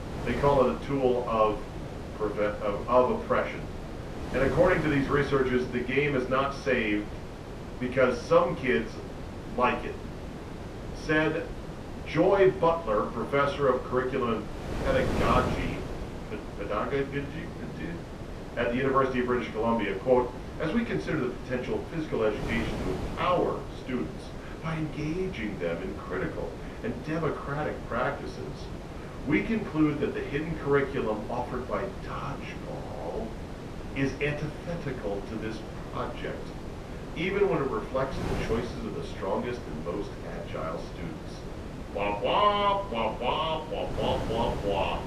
they call it a tool of, preve- of of oppression and according to these researchers the game is not saved because some kids like it said joy butler professor of curriculum and pedagogy ped- pedagogy, pedagogy? At the University of British Columbia, quote, as we consider the potential physical education to empower students by engaging them in critical and democratic practices, we conclude that the hidden curriculum offered by Dodgeball is antithetical to this project, even when it reflects the choices of the strongest and most agile students. Blah, blah, blah, blah, blah, blah, blah.